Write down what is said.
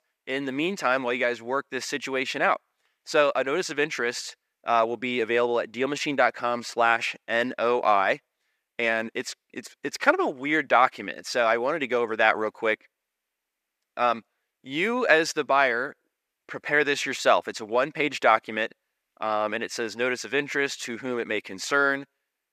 in the meantime, while you guys work this situation out. So, a notice of interest uh, will be available at DealMachine.com/NOI, slash and it's it's it's kind of a weird document. So, I wanted to go over that real quick. Um, you, as the buyer, prepare this yourself. It's a one-page document, um, and it says "Notice of Interest to Whom It May Concern."